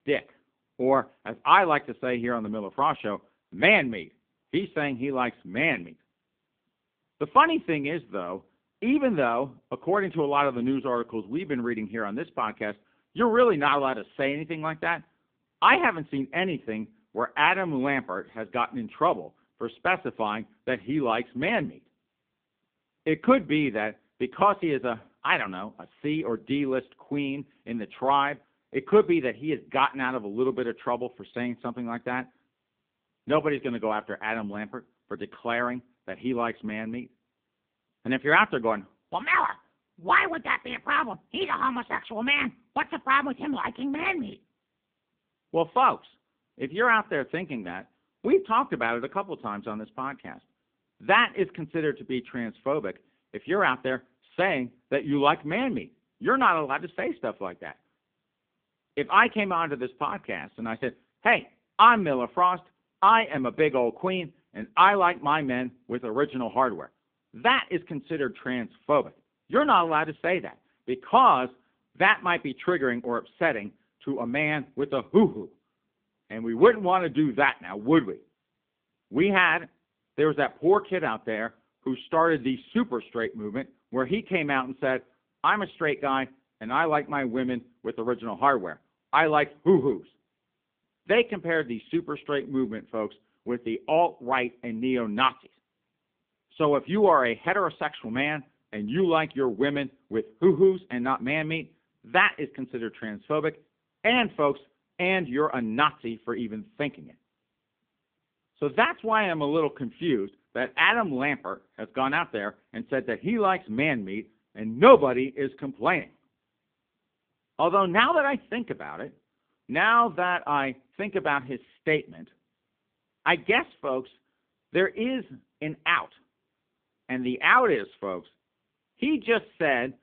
Dick, or as I like to say here on the Miller Frost show, man meat. He's saying he likes man meat. The funny thing is, though, even though, according to a lot of the news articles we've been reading here on this podcast, you're really not allowed to say anything like that. I haven't seen anything where Adam Lampert has gotten in trouble for specifying that he likes man meat. It could be that because he is a, I don't know, a C or D list queen in the tribe, it could be that he has gotten out of a little bit of trouble for saying something like that. Nobody's going to go after Adam Lampert for declaring that he likes man meat. And if you're out there going, well, Miller, why would that be a problem? He's a homosexual man. What's the problem with him liking man meat? Well, folks, if you're out there thinking that, we've talked about it a couple of times on this podcast. That is considered to be transphobic if you're out there saying that you like man meat. You're not allowed to say stuff like that. If I came onto this podcast and I said, Hey, I'm Miller Frost, I am a big old queen, and I like my men with original hardware. That is considered transphobic. You're not allowed to say that because that might be triggering or upsetting to a man with a hoo hoo. And we wouldn't want to do that now, would we? We had, there was that poor kid out there who started the super straight movement where he came out and said, I'm a straight guy and I like my women with original hardware. I like hoo hoos. They compared the super straight movement, folks, with the alt right and neo Nazis. So, if you are a heterosexual man and you like your women with hoo hoos and not man meat, that is considered transphobic. And, folks, and you're a Nazi for even thinking it. So, that's why I'm a little confused that Adam Lampert has gone out there and said that he likes man meat and nobody is complaining. Although, now that I think about it, now that I think about his statement, I guess, folks, there is an out. And the out is, folks, he just said